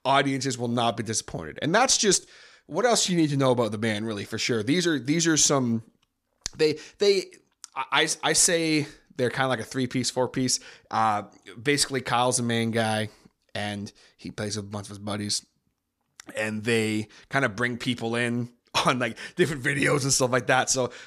Audiences will not be disappointed. And that's just what else you need to know about the band, really, for sure. These are these are some they they I, I, I say they're kind of like a three-piece four-piece uh, basically kyle's the main guy and he plays with a bunch of his buddies and they kind of bring people in on like different videos and stuff like that so